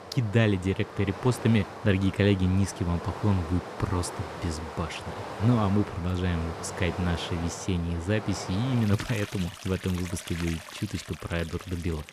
кидали директора репостами. Дорогие коллеги, низкий вам поклон, вы просто безбашенные. Ну а мы продолжаем выпускать наши весенние записи и именно поэтому в этом выпуске будет чуточка про Эдварда Билла.